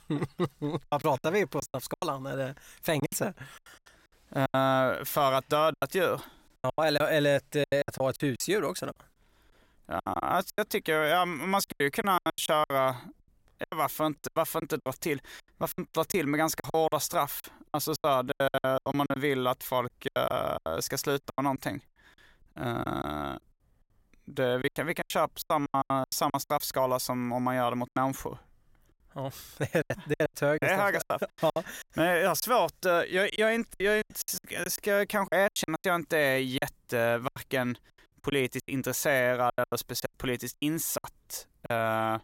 Mm. Vad pratar vi på straffskalan? Är det fängelse? För att döda ett djur. Ja eller att eller ha ett, ett, ett husdjur också då? Ja, alltså jag tycker, ja, man skulle ju kunna köra, ja varför inte, varför inte, dra, till, varför inte dra till med ganska hårda straff? Alltså så här, det, om man nu vill att folk uh, ska sluta med någonting. Uh, det, vi, kan, vi kan köra på samma, samma straffskala som om man gör det mot människor. Det är rätt höga straff. Det är höga ja. Jag ska kanske erkänna att jag inte är jätte, varken politiskt intresserad eller speciellt politiskt insatt.